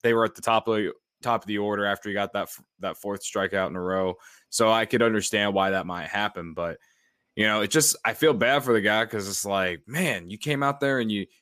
they were at the top of the. Top of the order after he got that f- that fourth strikeout in a row, so I could understand why that might happen. But you know, it just—I feel bad for the guy because it's like, man, you came out there and you